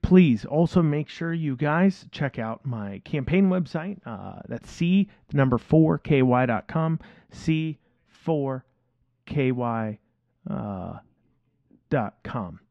please also make sure you guys check out my campaign website. Uh, that's c number four kycom c C4 four K-Y, uh, dot com.